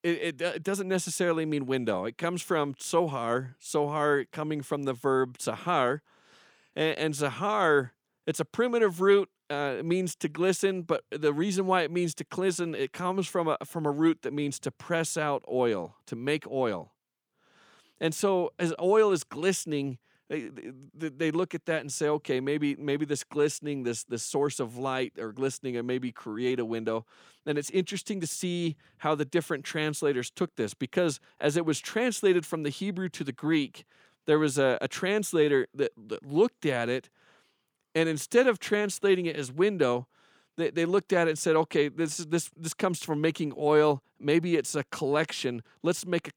It doesn't necessarily mean window. It comes from sohar, sohar coming from the verb zahar, and zahar. It's a primitive root. It means to glisten, but the reason why it means to glisten, it comes from a, from a root that means to press out oil, to make oil, and so as oil is glistening. They, they look at that and say, okay, maybe maybe this glistening, this this source of light, or glistening, and maybe create a window. And it's interesting to see how the different translators took this, because as it was translated from the Hebrew to the Greek, there was a, a translator that, that looked at it, and instead of translating it as window. They looked at it and said, okay, this, is, this, this comes from making oil. Maybe it's a collection. Let's make a